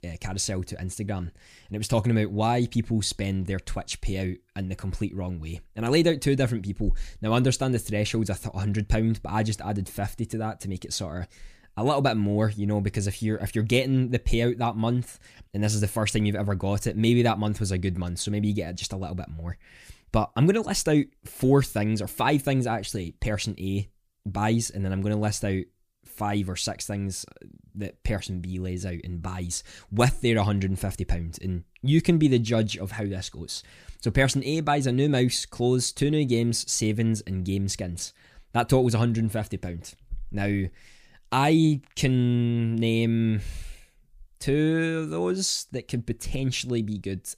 carousel to Instagram, and it was talking about why people spend their Twitch payout in the complete wrong way. And I laid out two different people. Now, I understand the thresholds. I thought a hundred pound, but I just added fifty to that to make it sort of a little bit more. You know, because if you're if you're getting the payout that month, and this is the first time you've ever got it, maybe that month was a good month, so maybe you get just a little bit more but i'm going to list out four things or five things actually person a buys and then i'm going to list out five or six things that person b lays out and buys with their 150 pounds and you can be the judge of how this goes so person a buys a new mouse clothes two new games savings and game skins that total was 150 pounds now i can name two of those that could potentially be good